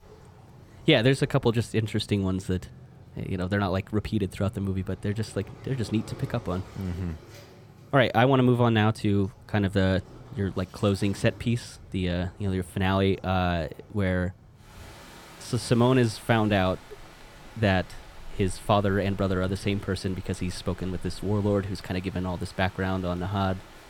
yeah, there's a couple just interesting ones that, you know, they're not like repeated throughout the movie, but they're just like, they're just neat to pick up on. Mm-hmm. all right, i want to move on now to kind of the, your like closing set piece, the, uh, you know, your finale, uh, where so simone has found out that his father and brother are the same person because he's spoken with this warlord who's kind of given all this background on nahad